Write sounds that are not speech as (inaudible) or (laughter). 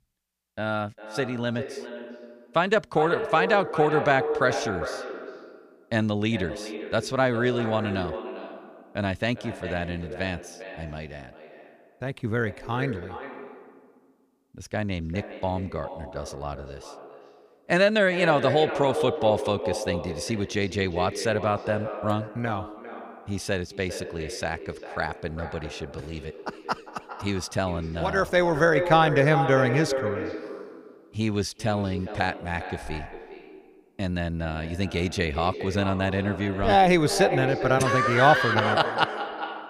Uh city limits. Find up quarter find out quarterback pressures and the leaders. That's what I really want to know. And I thank you for that in advance. I might add thank you very kindly this guy named nick baumgartner does a lot of this and then there you know the whole pro football focus thing did you see what jj watts said about them ron no he said it's basically a sack of crap and nobody should believe it (laughs) he was telling uh, wonder if they were very kind to him during his career he was telling pat mcafee and then uh, you think aj hawk was in on that interview ron yeah he was sitting in it but i don't think he offered anything (laughs)